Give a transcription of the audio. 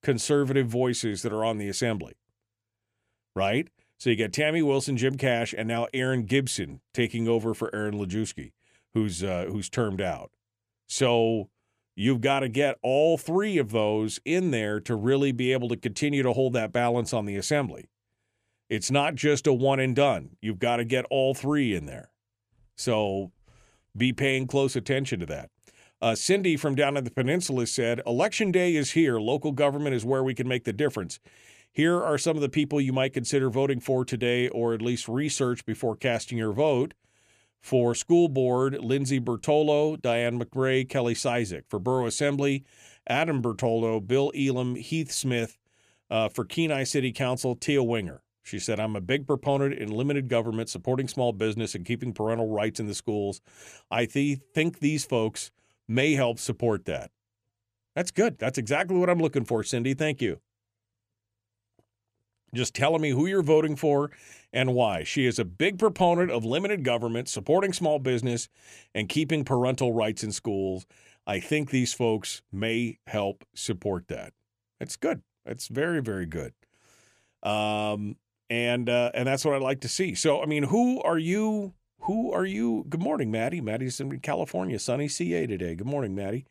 conservative voices that are on the assembly. Right? So you got Tammy Wilson, Jim Cash, and now Aaron Gibson taking over for Aaron Lajuski, who's uh, who's termed out. So you've got to get all 3 of those in there to really be able to continue to hold that balance on the assembly. It's not just a one and done. You've got to get all 3 in there. So be paying close attention to that. Uh, cindy from down at the peninsula said election day is here local government is where we can make the difference here are some of the people you might consider voting for today or at least research before casting your vote for school board lindsay bertolo diane mcrae kelly Sizek. for borough assembly adam bertolo bill elam heath smith uh, for kenai city council tia winger she said i'm a big proponent in limited government supporting small business and keeping parental rights in the schools i th- think these folks may help support that that's good that's exactly what i'm looking for cindy thank you just telling me who you're voting for and why she is a big proponent of limited government supporting small business and keeping parental rights in schools i think these folks may help support that that's good that's very very good um, and uh, and that's what i'd like to see so i mean who are you who are you? Good morning, Maddie. Maddie's in California, sunny CA today. Good morning, Maddie.